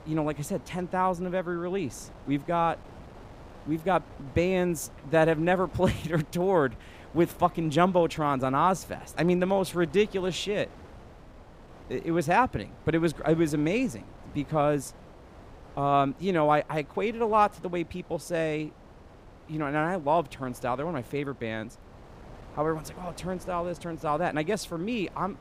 you know, like I said, 10,000 of every release. We've got, we've got bands that have never played or toured with fucking Jumbotrons on Ozfest. I mean, the most ridiculous shit. It was happening, but it was, it was amazing because. Um, You know, I, I equated a lot to the way people say, you know, and I love Turnstile; they're one of my favorite bands. How everyone's like, oh, Turnstile, this Turnstile, that, and I guess for me, I'm